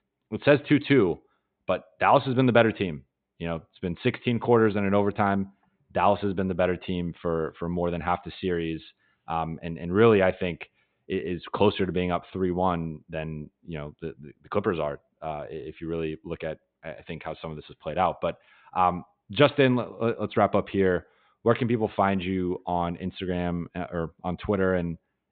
it says two2 but Dallas has been the better team you know it's been 16 quarters and an overtime Dallas has been the better team for for more than half the series um, and and really I think, is closer to being up three one than you know the, the clippers are uh, if you really look at I think how some of this has played out. But um, Justin, let, let's wrap up here. Where can people find you on Instagram or on Twitter and